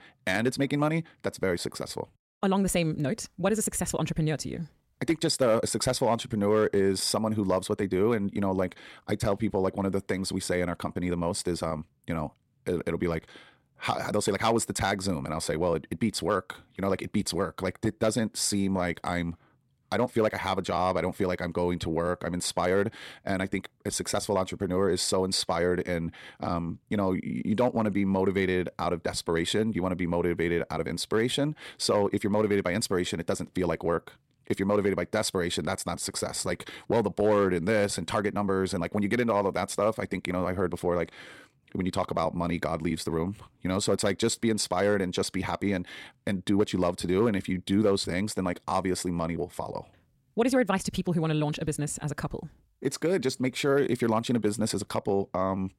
and it's making money that's very successful. along the same note what is a successful entrepreneur to you i think just a, a successful entrepreneur is someone who loves what they do and you know like. I tell people like one of the things we say in our company the most is, um, you know, it, it'll be like, how, they'll say like, how was the tag zoom? And I'll say, well, it, it beats work, you know, like it beats work. Like it doesn't seem like I'm, I don't feel like I have a job. I don't feel like I'm going to work. I'm inspired. And I think a successful entrepreneur is so inspired and, in, um, you know, you don't want to be motivated out of desperation. You want to be motivated out of inspiration. So, if you're motivated by inspiration, it doesn't feel like work. If you're motivated by desperation, that's not success. Like, well, the board and this and target numbers. And, like, when you get into all of that stuff, I think, you know, I heard before, like, when you talk about money, God leaves the room you know so it's like just be inspired and just be happy and and do what you love to do and if you do those things then like obviously money will follow what is your advice to people who want to launch a business as a couple it's good just make sure if you're launching a business as a couple um,